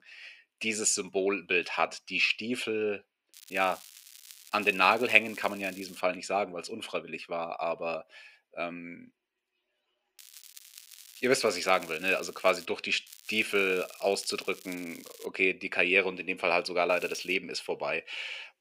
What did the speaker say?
dieses Symbolbild hat. Die Stiefel ja an den Nagel hängen, kann man ja in diesem Fall nicht sagen, weil es unfreiwillig war. Aber ähm, ihr wisst, was ich sagen will. Ne? Also quasi durch die Stiefel, Diefel auszudrücken. Okay, die Karriere und in dem Fall halt sogar leider das Leben ist vorbei.